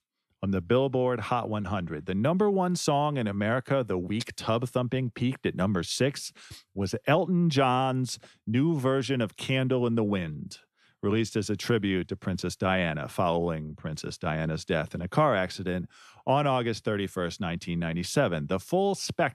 on the Billboard Hot 100, the number 1 song in America the week tub thumping peaked at number 6 was Elton John's new version of Candle in the Wind released as a tribute to princess diana following princess diana's death in a car accident on august 31st 1997 the full